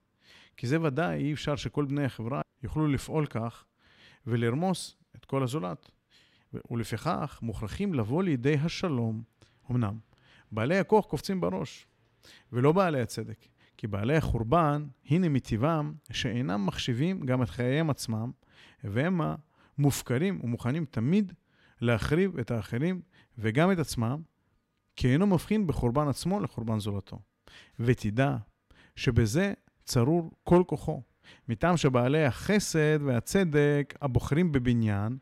כי זה ודאי אי אפשר שכל בני החברה יוכלו לפעול כך ולרמוס. את כל הזולת, ולפיכך מוכרחים לבוא לידי השלום. אמנם, בעלי הכוח קופצים בראש, ולא בעלי הצדק, כי בעלי החורבן הנה מטבעם שאינם מחשיבים גם את חייהם עצמם, והם המופקרים ומוכנים תמיד להחריב את האחרים וגם את עצמם, כי אינו מבחין בחורבן עצמו לחורבן זולתו. ותדע שבזה צרור כל כוחו. מטעם שבעלי החסד והצדק הבוחרים בבניין